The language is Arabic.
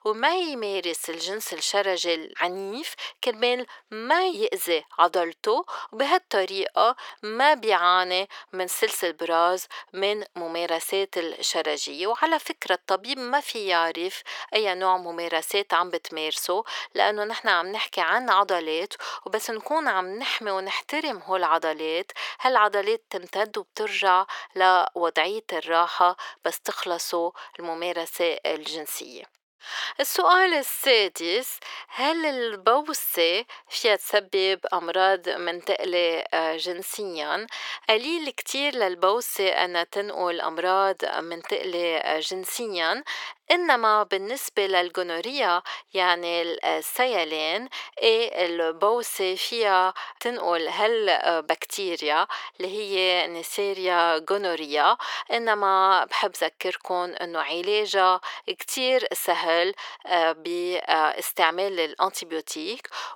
وما يمارس الجنس الشرجي العنيف كرمال ما يأذي عضلته وبهالطريقة ما بيعاني من سلسلة براز من ممارسات الشرجية، وعلى فكرة الطبيب ما في يعرف أي نوع ممارسة. الممارسات عم لانه نحن عم نحكي عن عضلات وبس نكون عم نحمي ونحترم هول العضلات هالعضلات تمتد وبترجع لوضعيه الراحه بس تخلصوا الممارسه الجنسيه السؤال السادس هل البوسة فيها تسبب أمراض منتقلة جنسيا قليل كتير للبوسة أن تنقل أمراض منتقلة جنسيا إنما بالنسبة للجونوريا يعني السيلين البوسة فيها تنقل هالبكتيريا اللي هي نسيريا جونوريا إنما بحب أذكركم إنه علاجها كتير سهل باستعمال الأنتيبيوتيك